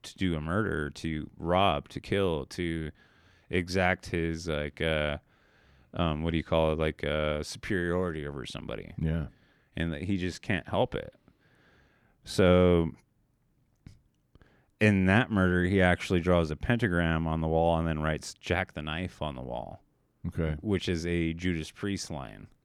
to do a murder to rob to kill to exact his like uh um, what do you call it? Like a superiority over somebody. Yeah. And that he just can't help it. So, in that murder, he actually draws a pentagram on the wall and then writes Jack the Knife on the wall. Okay. Which is a Judas Priest line